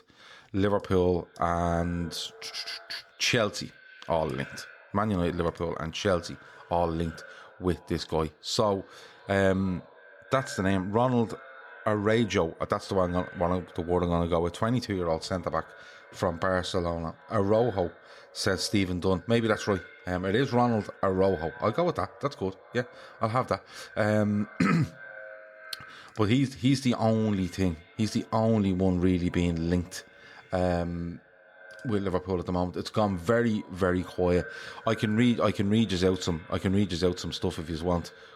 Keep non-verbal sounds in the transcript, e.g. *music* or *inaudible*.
Liverpool and ch- ch- ch- Chelsea all linked. Man United, Liverpool and Chelsea all linked with this guy. So um that's the name. Ronald Arejo. That's the one, one the word I'm gonna go with. Twenty two year old centre back from Barcelona. Arojo, says Stephen Dunn. Maybe that's right. Um, it is Ronald Aroho. I'll go with that. That's good. Yeah. I'll have that. Um, *clears throat* but he's, he's the only thing. He's the only one really being linked, um, with Liverpool at the moment. It's gone very, very quiet. I can read, I can read you out some, I can read you out some stuff if you want